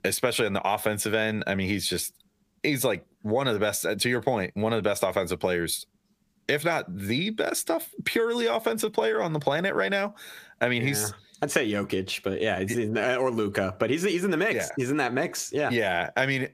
especially on the offensive end. I mean, he's just—he's like one of the best. To your point, one of the best offensive players, if not the best of, purely offensive player on the planet right now. I mean, yeah. he's—I'd say Jokic, but yeah, he's the, or Luca, but he's—he's he's in the mix. Yeah. He's in that mix. Yeah, yeah. I mean,